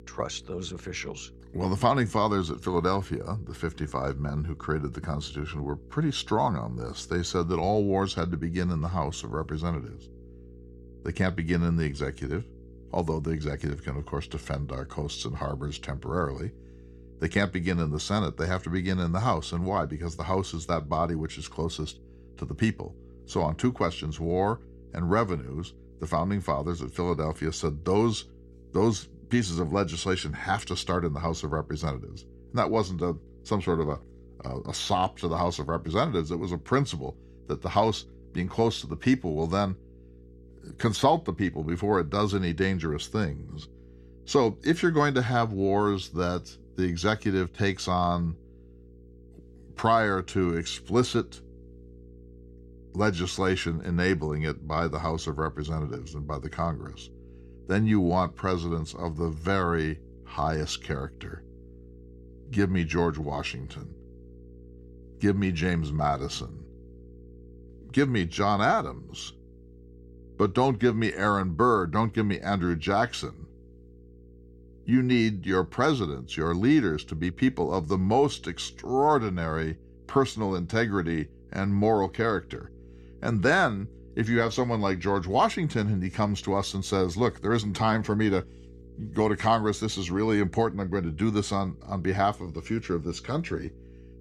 trust those officials? Well, the founding fathers at Philadelphia, the 55 men who created the Constitution, were pretty strong on this. They said that all wars had to begin in the House of Representatives. They can't begin in the executive, although the executive can, of course, defend our coasts and harbors temporarily. They can't begin in the Senate. They have to begin in the House. And why? Because the House is that body which is closest to the people. So, on two questions, war and revenues, the founding fathers at Philadelphia said those. Those pieces of legislation have to start in the House of Representatives. And that wasn't a, some sort of a, a, a SOP to the House of Representatives. It was a principle that the House, being close to the people, will then consult the people before it does any dangerous things. So if you're going to have wars that the executive takes on prior to explicit legislation enabling it by the House of Representatives and by the Congress. Then you want presidents of the very highest character. Give me George Washington. Give me James Madison. Give me John Adams. But don't give me Aaron Burr. Don't give me Andrew Jackson. You need your presidents, your leaders, to be people of the most extraordinary personal integrity and moral character. And then if you have someone like George Washington and he comes to us and says, look, there isn't time for me to go to Congress. This is really important. I'm going to do this on, on behalf of the future of this country.